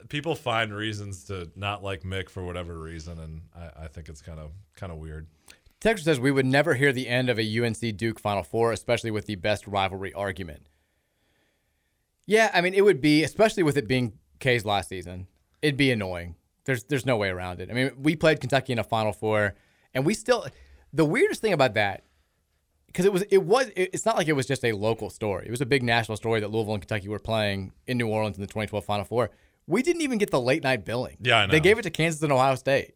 people find reasons to not like mick for whatever reason and i, I think it's kind of kind of weird Texas says we would never hear the end of a UNC Duke Final Four, especially with the best rivalry argument. Yeah, I mean, it would be, especially with it being K's last season, it'd be annoying. There's, there's no way around it. I mean, we played Kentucky in a Final Four, and we still, the weirdest thing about that, because it was, it was, it's not like it was just a local story. It was a big national story that Louisville and Kentucky were playing in New Orleans in the 2012 Final Four. We didn't even get the late night billing. Yeah, they I They gave it to Kansas and Ohio State.